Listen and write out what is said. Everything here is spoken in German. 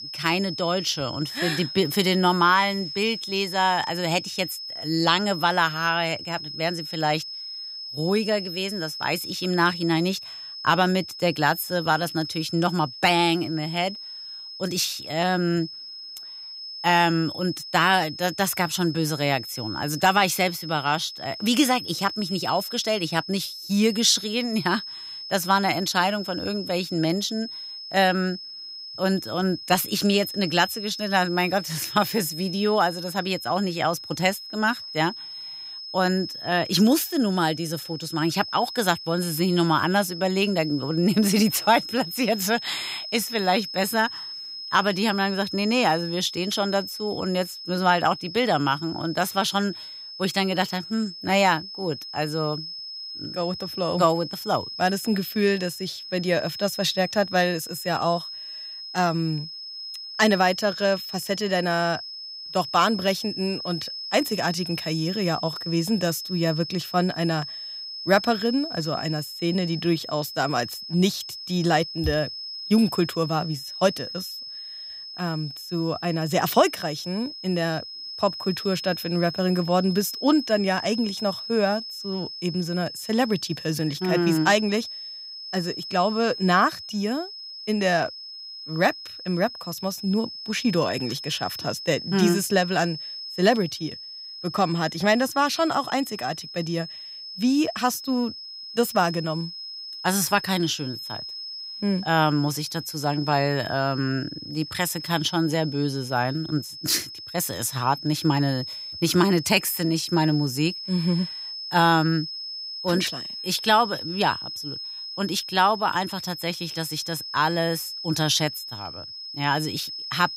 keine Deutsche und für, die, für den normalen Bildleser, also hätte ich jetzt lange Walla-Haare gehabt, wären sie vielleicht ruhiger gewesen, das weiß ich im Nachhinein nicht, aber mit der Glatze war das natürlich noch mal bang in the head und ich ähm, ähm, und da, da das gab schon böse Reaktionen also da war ich selbst überrascht wie gesagt ich habe mich nicht aufgestellt ich habe nicht hier geschrien ja das war eine Entscheidung von irgendwelchen Menschen ähm, und, und dass ich mir jetzt eine Glatze geschnitten habe mein Gott das war fürs Video also das habe ich jetzt auch nicht aus Protest gemacht ja und äh, ich musste nun mal diese Fotos machen ich habe auch gesagt wollen Sie sich noch mal anders überlegen dann nehmen Sie die zweitplatzierte ist vielleicht besser aber die haben dann gesagt: Nee, nee, also wir stehen schon dazu und jetzt müssen wir halt auch die Bilder machen. Und das war schon, wo ich dann gedacht habe: Hm, naja, gut, also. Go with the flow. Go with the flow. War das ein Gefühl, das sich bei dir öfters verstärkt hat? Weil es ist ja auch ähm, eine weitere Facette deiner doch bahnbrechenden und einzigartigen Karriere ja auch gewesen, dass du ja wirklich von einer Rapperin, also einer Szene, die durchaus damals nicht die leitende Jugendkultur war, wie es heute ist, zu einer sehr erfolgreichen in der Popkultur stattfindenden Rapperin geworden bist und dann ja eigentlich noch höher zu eben so einer Celebrity-Persönlichkeit, mm. wie es eigentlich, also ich glaube, nach dir in der Rap, im Rap-Kosmos nur Bushido eigentlich geschafft hast, der mm. dieses Level an Celebrity bekommen hat. Ich meine, das war schon auch einzigartig bei dir. Wie hast du das wahrgenommen? Also, es war keine schöne Zeit. Mm. Ähm, muss ich dazu sagen, weil ähm, die Presse kann schon sehr böse sein. Und die Presse ist hart, nicht meine, nicht meine Texte, nicht meine Musik. Mm-hmm. Ähm, und okay. ich glaube, ja, absolut. Und ich glaube einfach tatsächlich, dass ich das alles unterschätzt habe. Ja, also ich habe